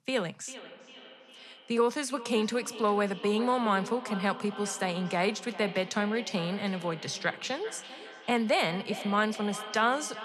feelings. The authors were keen to explore whether being more mindful can help people stay engaged with their bedtime routine and avoid distractions. And then, if mindfulness does